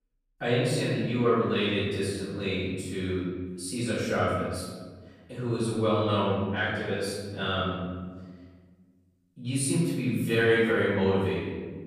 I understand that you are related distantly to Cesar Chavez, who is a well-known activist. Um, You seem to be very, very motivated.